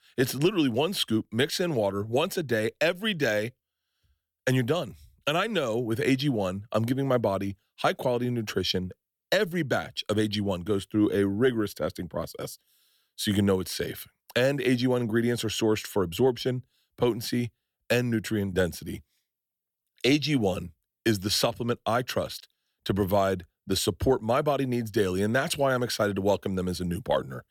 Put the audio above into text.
It's literally one scoop, mix in water, once a day, every day, and you're done. And I know with AG1, I'm giving my body high quality nutrition. Every batch of AG1 goes through a rigorous testing process so you can know it's safe. And AG1 ingredients are sourced for absorption, potency, and nutrient density. AG1 is the supplement I trust to provide the support my body needs daily. And that's why I'm excited to welcome them as a new partner.